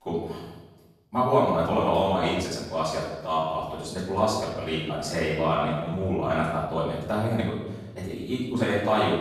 kuin, mä oon huomannut, että olemalla oma itsensä niin kuin asiat tapahtuu. Että jos niitä ei liikaa, niin se ei vaan niin kuin mulla ainakaan toimi. Että tähän ihan niin kuin, että usein ei